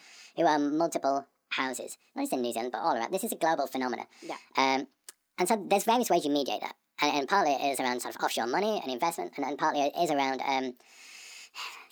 who own multiple houses, not just in New Zealand, but all around. This is a global phenomenon. Yeah. Um, and so there's various ways you mediate that. And, and partly it is around sort of offshore money and investment. And, and partly it is around um,